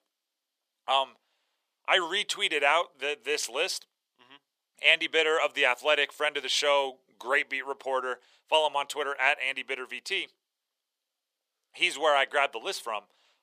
um, I retweeted out the, this list. Mm hmm. Andy Bitter of the athletic, friend of the show, great beat reporter, follow him on Twitter at Andybitterv.T. He's where I grabbed the list from.